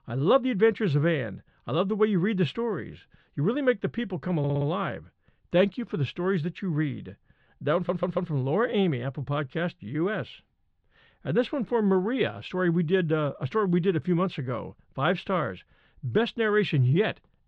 i love the adventures of anne. i love the way you read the stories. you really make the people come alive. thank you for the stories that you read. down from laura amy apple podcast u.s. And this one for Maria, a story we did uh, a story we did a few months ago, five stars. Best narration yet